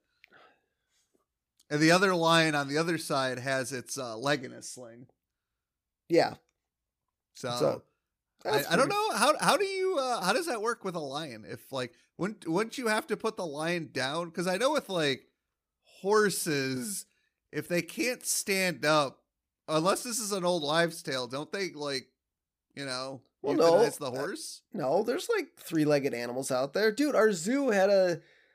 And the other lion on the other side has its uh, leg in a sling. Yeah. So. I, I don't know how how do you uh, how does that work with a lion? If like wouldn't, wouldn't you have to put the lion down, because I know with like horses, if they can't stand up, unless this is an old wives' tale, don't they like you know it's well, no. the horse? Uh, no, there's like three legged animals out there, dude. Our zoo had a,